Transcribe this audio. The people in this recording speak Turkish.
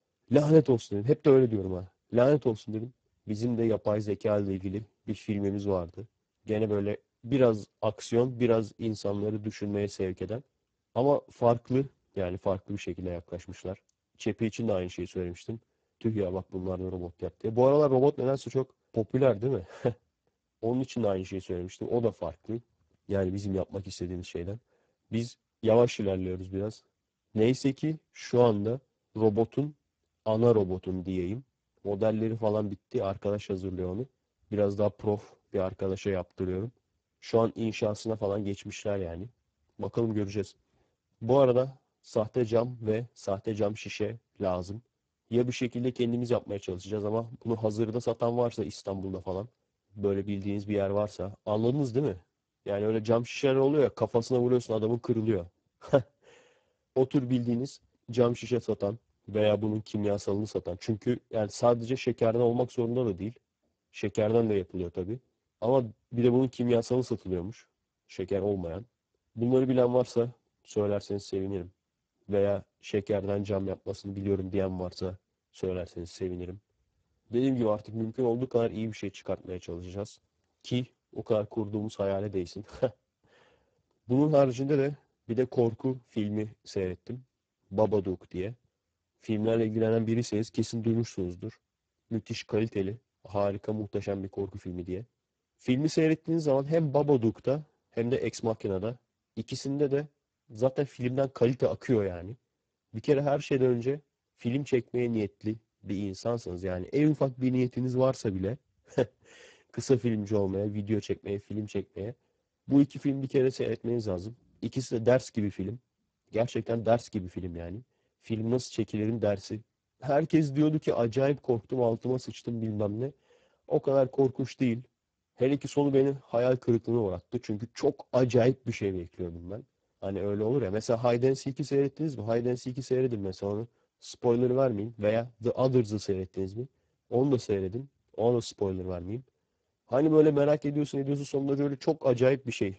Lanet olsun dedim. Hep de öyle diyorum ha. Lanet olsun dedim. Bizim de yapay zeka ile ilgili bir filmimiz vardı. Gene böyle biraz aksiyon, biraz insanları düşünmeye sevk eden. Ama farklı, yani farklı bir şekilde yaklaşmışlar. Çepi için de aynı şeyi söylemiştim. Tüh ya bak bunlar da robot yaptı. Bu aralar robot nedense çok popüler değil mi? Onun için de aynı şeyi söylemiştim. O da farklı. Yani bizim yapmak istediğimiz şeyden. Biz yavaş ilerliyoruz biraz. Neyse ki şu anda robotun, ana robotun diyeyim. Modelleri falan bitti. Arkadaş hazırlıyor onu biraz daha prof bir arkadaşa yaptırıyorum. Şu an inşasına falan geçmişler yani. Bakalım göreceğiz. Bu arada sahte cam ve sahte cam şişe lazım. Ya bir şekilde kendimiz yapmaya çalışacağız ama bunu hazırda satan varsa İstanbul'da falan böyle bildiğiniz bir yer varsa anladınız değil mi? Yani öyle cam şişeler oluyor ya kafasına vuruyorsun adamın kırılıyor. o tür bildiğiniz cam şişe satan veya bunun kimyasalını satan. Çünkü yani sadece şekerden olmak zorunda da değil. Şekerden de yapılıyor tabi. Ama bir de bunun kimyasalı satılıyormuş. Şeker olmayan. Bunları bilen varsa söylerseniz sevinirim. Veya şekerden cam yapmasını biliyorum diyen varsa söylerseniz sevinirim. Dediğim gibi artık mümkün olduğu kadar iyi bir şey çıkartmaya çalışacağız. Ki o kadar kurduğumuz hayale değsin. bunun haricinde de bir de korku filmi seyrettim. Babadook diye. Filmlerle ilgilenen biriyseniz kesin duymuşsunuzdur. Müthiş kaliteli harika muhteşem bir korku filmi diye. Filmi seyrettiğiniz zaman hem Babadook'ta hem de Ex Machina'da ikisinde de zaten filmden kalite akıyor yani. Bir kere her şeyden önce film çekmeye niyetli bir insansınız. Yani en ufak bir niyetiniz varsa bile kısa filmci olmaya, video çekmeye, film çekmeye bu iki film bir kere seyretmeniz lazım. İkisi de ders gibi film. Gerçekten ders gibi film yani. Film nasıl çekilirin dersi Herkes diyordu ki acayip korktum, altıma sıçtım bilmem ne. O kadar korkunç değil. Hele ki sonu beni hayal kırıklığına uğrattı. Çünkü çok acayip bir şey bekliyordum ben. Hani öyle olur ya. Mesela Hayden 2 seyrettiniz mi? Hayden 2 seyredin Mesela onu spoiler vermeyeyim. Veya The Others'ı seyrettiniz mi? Onu da seyredin. Ona da spoiler vermeyeyim. Hani böyle merak ediyorsun ediyorsun sonunda böyle çok acayip bir şey